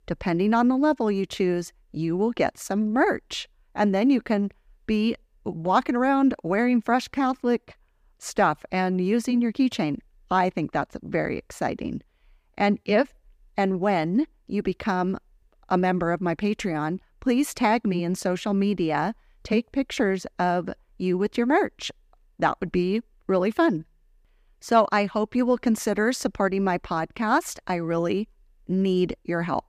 Depending on the level you choose, you will get some merch. And then you can be walking around wearing fresh Catholic stuff and using your keychain. I think that's very exciting. And if and when you become a member of my Patreon, please tag me in social media, take pictures of you with your merch. That would be really fun. So I hope you will consider supporting my podcast. I really need your help.